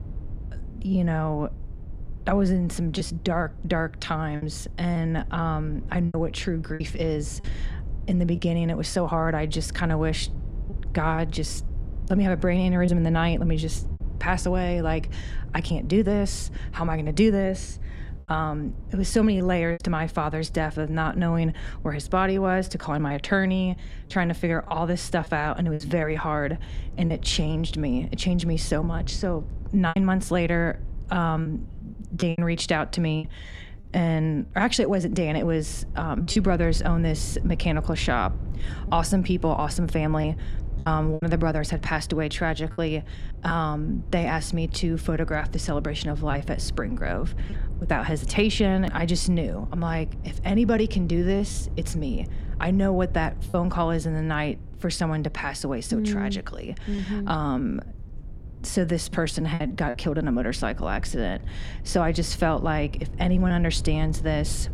you know, I was in some just dark, dark times, and um, I know what true grief is. In the beginning, it was so hard. I just kind of wished God just. Let me have a brain aneurysm in the night. Let me just pass away. Like, I can't do this. How am I going to do this? Um, it was so many layers to my father's death of not knowing where his body was, to calling my attorney, trying to figure all this stuff out. And it was very hard. And it changed me. It changed me so much. So, nine months later, um, Dan reached out to me. And or actually, it wasn't Dan, it was um, two brothers own this mechanical shop. Awesome people, awesome family. Um, one of the brothers had passed away tragically. Um, they asked me to photograph the celebration of life at Spring Grove without hesitation. I just knew. I'm like, if anybody can do this, it's me. I know what that phone call is in the night for someone to pass away so mm. tragically. Mm-hmm. Um, so, this person had got killed in a motorcycle accident. So, I just felt like if anyone understands this,